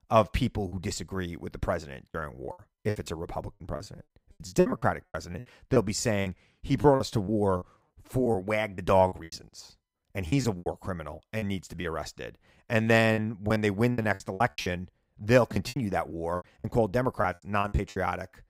of people who disagree with the president during war, if it's a Republican president. If it's a Democratic president, they'll be saying he brought us to war for wag the dog reasons, and he's a war criminal and needs to be arrested. And then when they win the next election, they'll continue that war and call Democrats non-patriotic